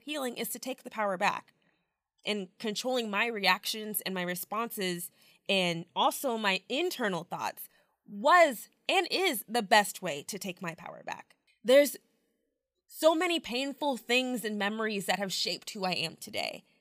healing is to take the power back and controlling my reactions and my responses and also my internal thoughts was and is the best way to take my power back there's so many painful things and memories that have shaped who I am today.